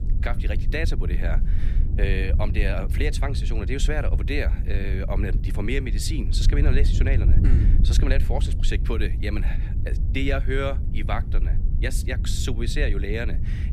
de rigtige data på det her Uh, om det er flere tvangssituationer. Det er jo svært at vurdere, uh, om de får mere medicin. Så skal man ind og læse i journalerne. Mm. Så skal man lave et forskningsprojekt på det. Jamen, det jeg hører i vagterne, jeg, jeg superviserer jo lægerne,